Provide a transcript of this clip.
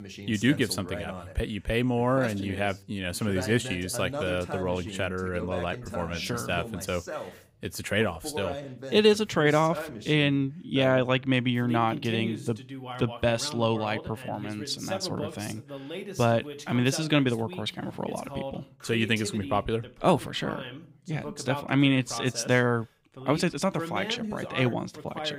you do give something up you pay, you pay more and you have you know some of these issues like the the rolling shutter and low light performance sure. and stuff and so it's a trade-off still it is a trade-off and yeah like maybe you're not getting the the best low light performance and that sort of thing but i mean this is going to be the workhorse camera for a lot of people so you think it's going to be popular oh for sure yeah, it's definitely. I mean, it's it's their. I would say it's not their flagship, right? The A1 is the